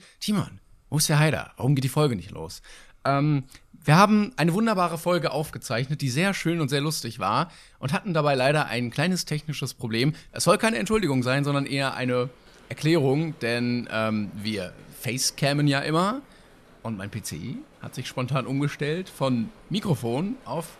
Timon, wo ist der Heider? Warum geht die Folge nicht los? Ähm, wir haben eine wunderbare Folge aufgezeichnet, die sehr schön und sehr lustig war und hatten dabei leider ein kleines technisches Problem. Es soll keine Entschuldigung sein, sondern eher eine Erklärung, denn ähm, wir facecamen ja immer. Und mein PC hat sich spontan umgestellt von Mikrofon auf